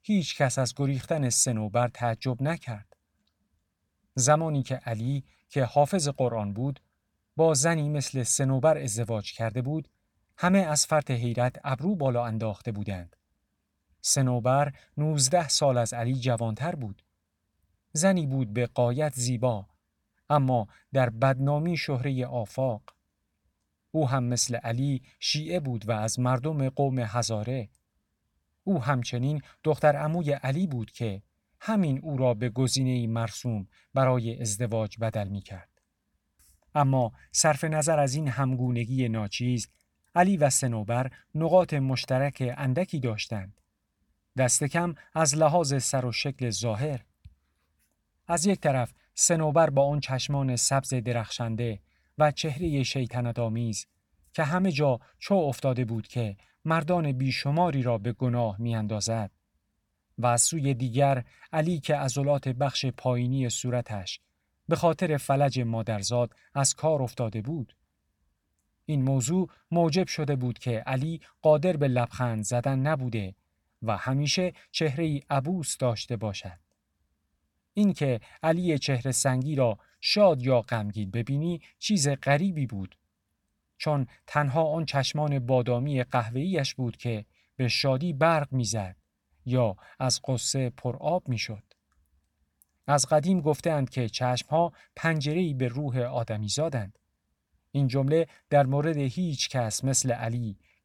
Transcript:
هیچ کس از گریختن سنوبر تعجب نکرد. زمانی که علی که حافظ قرآن بود با زنی مثل سنوبر ازدواج کرده بود همه از فرط حیرت ابرو بالا انداخته بودند. سنوبر نوزده سال از علی جوانتر بود. زنی بود به قایت زیبا، اما در بدنامی شهره آفاق. او هم مثل علی شیعه بود و از مردم قوم هزاره. او همچنین دختر عموی علی بود که همین او را به گزینه مرسوم برای ازدواج بدل می کرد. اما صرف نظر از این همگونگی ناچیز، علی و سنوبر نقاط مشترک اندکی داشتند. دست کم از لحاظ سر و شکل ظاهر. از یک طرف سنوبر با آن چشمان سبز درخشنده و چهره شیطنت آمیز که همه جا چو افتاده بود که مردان بیشماری را به گناه می اندازد. و از سوی دیگر علی که از علات بخش پایینی صورتش به خاطر فلج مادرزاد از کار افتاده بود. این موضوع موجب شده بود که علی قادر به لبخند زدن نبوده و همیشه چهره ای عبوس داشته باشد. اینکه علی چهره سنگی را شاد یا غمگین ببینی چیز غریبی بود چون تنها آن چشمان بادامی قهوهیش بود که به شادی برق میزد یا از قصه پر آب میشد. از قدیم گفتند که چشمها پنجره ای به روح آدمی زادند. این جمله در مورد هیچ کس مثل علی